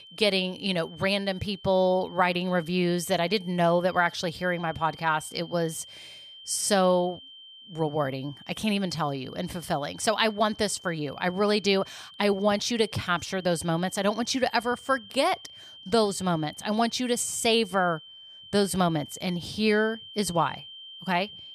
getting, you know, random people writing reviews that i didn't know that were actually hearing my podcast. It was so rewarding. I can't even tell you. And fulfilling. So i want this for you. I really do. I want you to capture those moments. I don't want you to ever forget those moments. I want you to savor those moments and here is why. Okay?